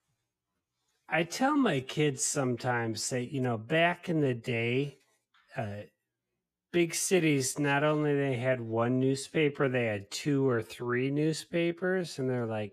I tell my kids sometimes that you know back in the day, uh, big cities not only they had one newspaper, they had two or three newspapers, and they're